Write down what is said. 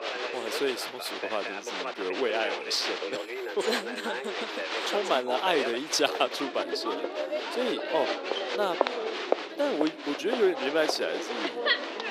哇，所以松鼠的话真的是一个为爱而生的。真 的充满了爱的一家出版社，所以哦，那、嗯、但我我觉得有点连麦起来是